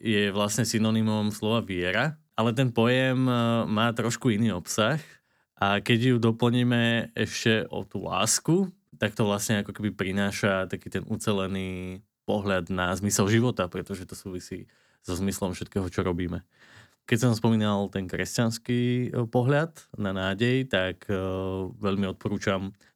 je vlastne synonymom slova viera, ale ten pojem má trošku iný obsah a keď ju doplníme ešte o tú lásku, tak to vlastne ako keby prináša taký ten ucelený pohľad na zmysel života, pretože to súvisí so zmyslom všetkého, čo robíme. Keď som spomínal ten kresťanský pohľad na nádej, tak veľmi odporúčam